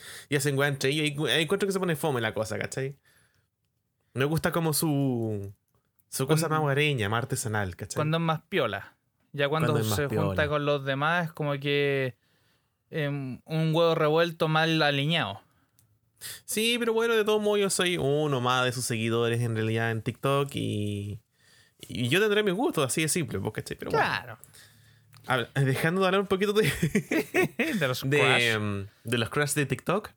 ya se encuentra entre ellos y encuentra encuentro que se pone fome la cosa, ¿cachai? Me gusta como su su cosa más guareña, más artesanal, ¿cachai? Cuando es más piola. Ya cuando se piola? junta con los demás, como que... Um, un huevo revuelto mal alineado sí pero bueno de todo modo yo soy uno más de sus seguidores en realidad en TikTok y, y yo tendré mi gusto así de simple porque estoy sí. pero claro. bueno. Habla, dejando de hablar un poquito de de los crashes de, de, de TikTok